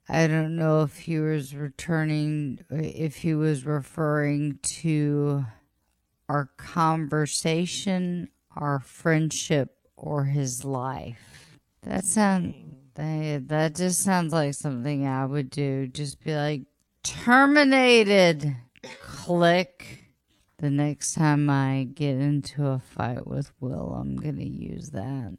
I don't know if he was returning if he was referring to our conversation, our friendship, or his life. That sounds that just sounds like something I would do. Just be like terminated. Click. The next time I get into a fight with Will, I am going to use that.